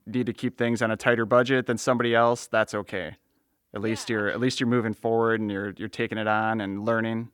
need to keep things on a tighter budget than somebody else, that's okay. At yeah. least you're at least you're moving forward and you're you're taking it on and learning.